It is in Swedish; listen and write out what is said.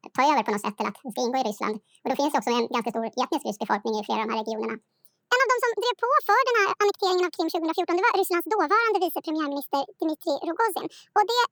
ta över på något sätt eller att det ska ingå i Ryssland. Och Då finns ju också en ganska stor etnisk rysk befolkning i flera av de här regionerna. En av de som drev på för den här annekteringen av Krim 2014 det var Rysslands dåvarande vice premiärminister Dmitry Rogozin. Och Det